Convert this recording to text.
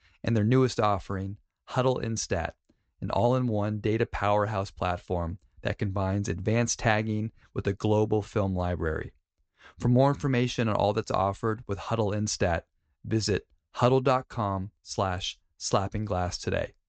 and their newest offering, Huddle Instat, an all-in-one data powerhouse platform that combines advanced tagging with a global film library. For more information on all that's offered with Huddle Instat, visit huddlecom glass today.